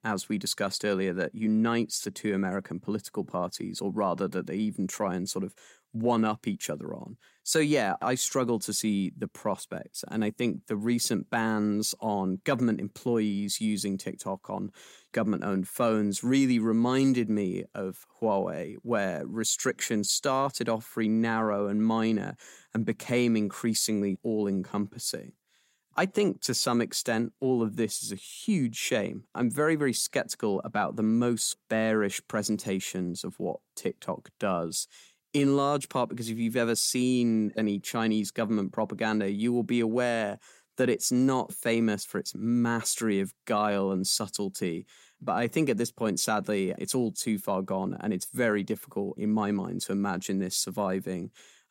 as we discussed earlier, that unites the two American political parties, or rather that they even try and sort of one up each other on. So, yeah, I struggle to see the prospects. And I think the recent bans on government employees using TikTok on government owned phones really reminded me of Huawei, where restrictions started off very narrow and minor and became increasingly all encompassing. I think to some extent, all of this is a huge shame. I'm very, very skeptical about the most bearish presentations of what TikTok does, in large part because if you've ever seen any Chinese government propaganda, you will be aware that it's not famous for its mastery of guile and subtlety. But I think at this point, sadly, it's all too far gone, and it's very difficult in my mind to imagine this surviving.